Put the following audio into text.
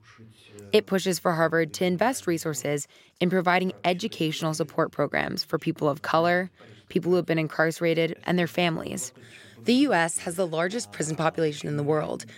It pushes for Harvard to invest resources in providing educational support programs for people of color, people who have been incarcerated, and their families. The U.S. has the largest prison population in the world,